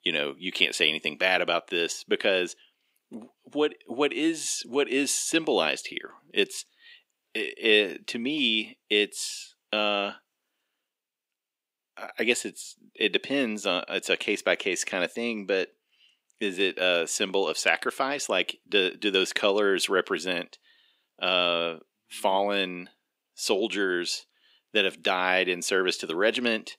you know, you can't say anything bad about this because what what is what is symbolized here? It's it, it, to me, it's, uh, I guess it's it depends on it's a case by case kind of thing, but is it a symbol of sacrifice? Like do, do those colors represent uh, fallen, Soldiers that have died in service to the regiment,